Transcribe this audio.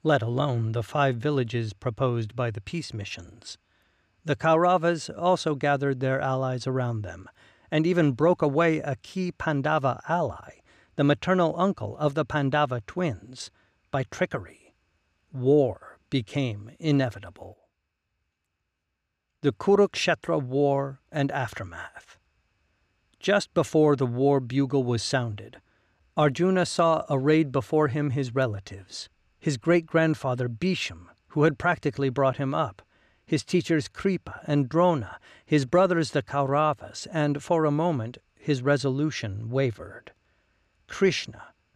let alone the five villages proposed by the peace missions. The Kauravas also gathered their allies around them, and even broke away a key Pandava ally, the maternal uncle of the Pandava twins, by trickery. War became inevitable. The Kurukshetra War and Aftermath Just before the war bugle was sounded, Arjuna saw arrayed before him his relatives, his great grandfather Bisham, who had practically brought him up. His teachers Kripa and Drona, his brothers the Kauravas, and for a moment his resolution wavered. Krishna,